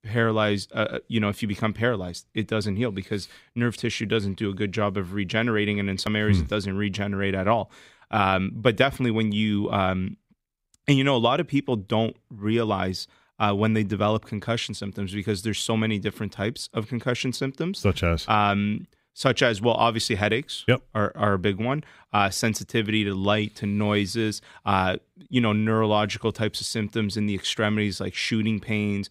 Paralyzed, uh, you know, if you become paralyzed, it doesn't heal because nerve tissue doesn't do a good job of regenerating. And in some areas, hmm. it doesn't regenerate at all. Um, but definitely, when you, um, and you know, a lot of people don't realize uh, when they develop concussion symptoms because there's so many different types of concussion symptoms. Such as. Um, such as, well, obviously, headaches yep. are, are a big one. Uh, sensitivity to light, to noises, uh, you know, neurological types of symptoms in the extremities like shooting pains,